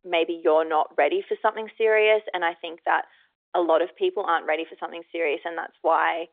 maybe you're not ready for something serious. And I think that a lot of people aren't ready for something serious. And that's why